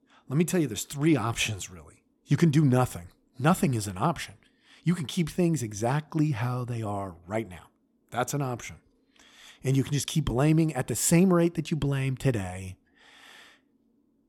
Let me tell you, there's three options really. You can do nothing, nothing is an option. You can keep things exactly how they are right now. That's an option. And you can just keep blaming at the same rate that you blame today.